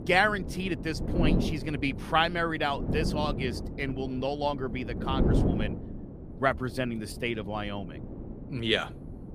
guaranteed at this point she's going to be primaried out this August and will no longer be the congresswoman representing the state of Wyoming. Yeah.